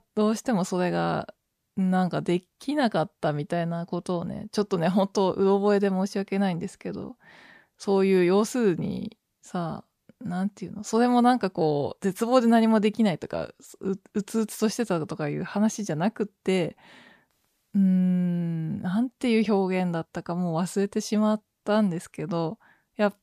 どうしてもそれが、なんかできなかったみたいなことをね、ちょっとね、本当う、ろ覚えで申し訳ないんですけど、そういう要するにさ、なんていうの、それもなんかこう、絶望で何もできないとかう、うつうつとしてたとかいう話じゃなくて、うーん、なんていう表現だったかもう忘れてしまったんですけど、やっ